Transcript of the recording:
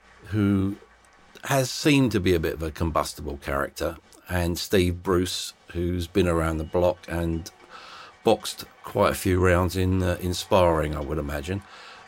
who has seemed to be a bit of a combustible character and Steve Bruce who's been around the block and boxed quite a few rounds in, uh, in sparring, I would imagine